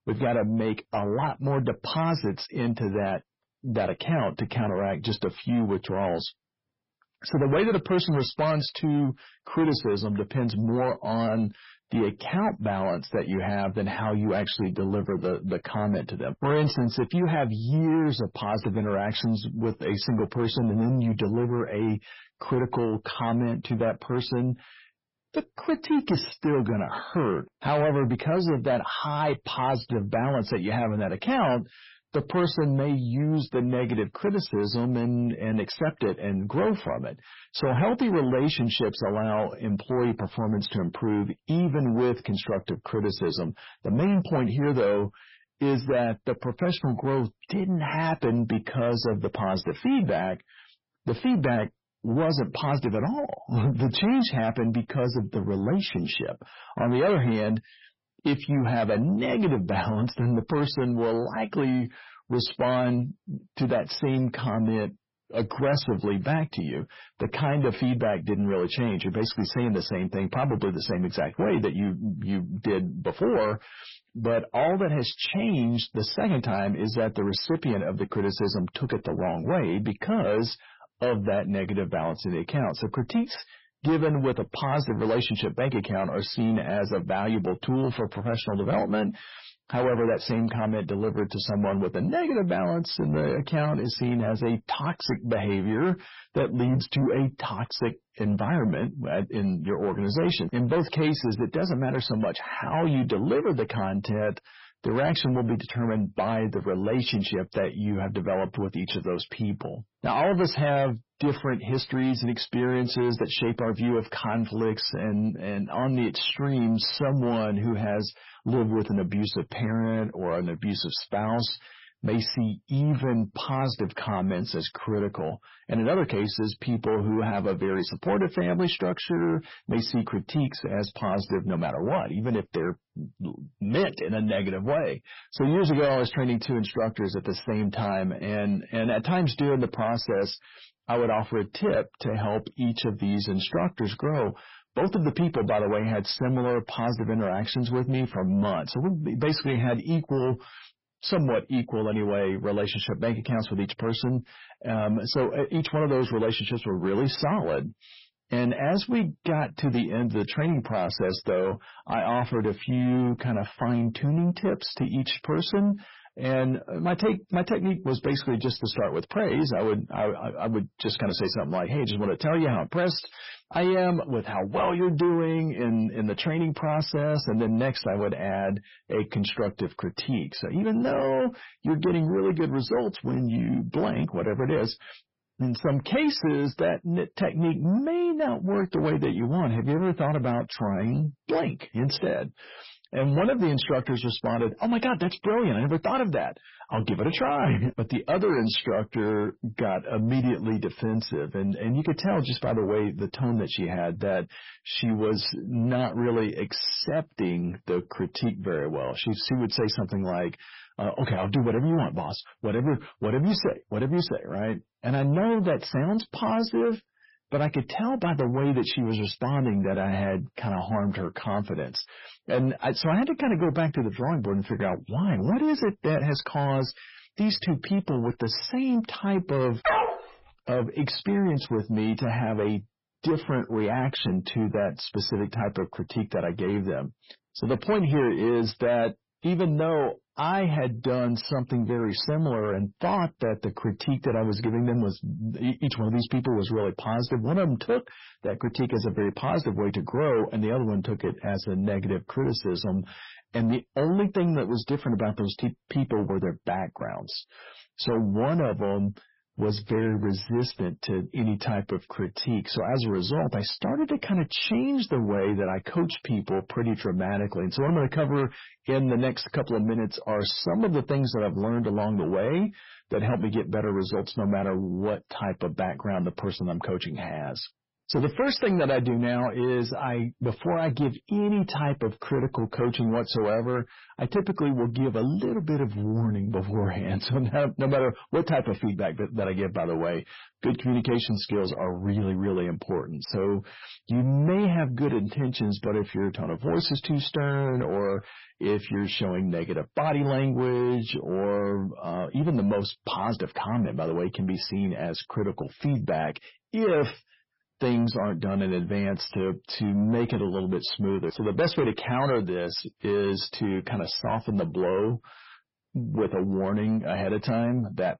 we've got to make a lot more deposits into that that account to counteract just a few withdrawals. So, the way that a person responds to criticism depends more on the account balance that you have than how you actually deliver the, the comment to them. For instance, if you have years of positive interactions with a single person and then you deliver a critical comment to that person, the critique is still going to hurt. However, because of that high positive balance that you have in that account, the person may use the negative criticism and, and accept it and grow from it. So, healthy relationships allow employee performance to improve even with constructive criticism. The main point here, though, is that the professional growth didn't happen because of the positive feedback. The feedback wasn't positive at all. The change happened because of the relationship. On the other hand, if you have a negative balance, then the person will likely respond to that same comment aggressively back to you. The kind of feedback didn't really change. You're basically saying the same thing, probably the same exact way that you, you did before. But all that has changed the second time is that the recipient of the criticism took it the wrong way because of that negative balance in the account. So critiques. Given with a positive relationship bank account, are seen as a valuable tool for professional development. However, that same comment delivered to someone with a negative balance in the account is seen as a toxic behavior that leads to a toxic environment in your organization. In both cases, it doesn't matter so much how you deliver the content. The reaction will be determined by the relationship that you have developed with each of those people. Now, all of us have different histories and experiences that shape our view of conflicts. And, and on the extreme, someone who has lived with an abusive parent or an abusive spouse may see even positive comments as critical. And in other cases, people who have a very supportive family structure may see critiques as positive, no matter what, even if they're. Meant in a negative way. So years ago, I was training two instructors at the same time, and and at times during the process, I would offer a tip to help each of these instructors grow. Both of the people, by the way, had similar positive interactions with me for months. So we basically had equal, somewhat equal, anyway, relationship bank accounts with each person. Um, so each one of those relationships were really solid and as we got to the end of the training process though i offered a few kind of fine-tuning tips to each person and my take my technique was basically just to start with praise i would I, I would just kind of say something like hey i just want to tell you how impressed i am with how well you're doing in in the training process and then next i would add a constructive critique so even though you're getting really good results when you blank whatever it is in some cases, that knit technique may not work the way that you want. Have you ever thought about trying blank instead? And one of the instructors responded, oh, my God, that's brilliant. I never thought of that. I'll give it a try. But the other instructor got immediately defensive. And, and you could tell just by the way, the tone that she had, that she was not really accepting the critique very well. She, she would say something like, uh, OK, I'll do whatever you want, boss, whatever, whatever you say, whatever you say, right? and i know that sounds positive but i could tell by the way that she was responding that i had kind of harmed her confidence and I, so i had to kind of go back to the drawing board and figure out why what is it that has caused these two people with the same type of of experience with me to have a different reaction to that specific type of critique that i gave them so the point here is that even though I had done something very similar and thought that the critique that I was giving them was each one of these people was really positive. One of them took that critique as a very positive way to grow, and the other one took it as a negative criticism. And the only thing that was different about those t- people were their backgrounds. So one of them, was very resistant to any type of critique. So as a result, I started to kind of change the way that I coach people pretty dramatically. And so what I'm going to cover in the next couple of minutes are some of the things that I've learned along the way that help me get better results no matter what type of background the person I'm coaching has so the first thing that i do now is i before i give any type of critical coaching whatsoever i typically will give a little bit of warning beforehand so no matter what type of feedback that i give by the way good communication skills are really really important so you may have good intentions but if your tone of voice is too stern or if you're showing negative body language or uh, even the most positive comment by the way can be seen as critical feedback if Things aren't done in advance to, to make it a little bit smoother. So, the best way to counter this is to kind of soften the blow with a warning ahead of time that